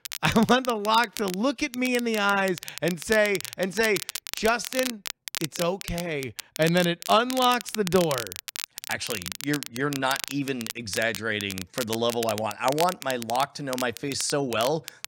I want the lock to look at me in the eyes and say, and say, Justin, it's okay. And then it unlocks the door. Actually, you're you're not even exaggerating for the level I want. I want my lock to know my face so well